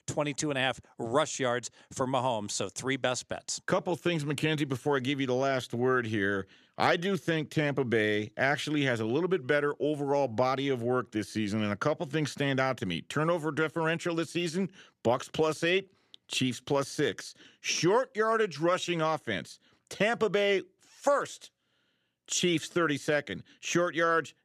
22 and a half rush yards for mahomes so three best bets couple things mckenzie before i give you the last word here i do think tampa bay actually has a little bit better overall body of work this season and a couple things stand out to me turnover differential this season bucks plus eight Chiefs plus six, short yardage rushing offense. Tampa Bay first, Chiefs thirty second. Short yards,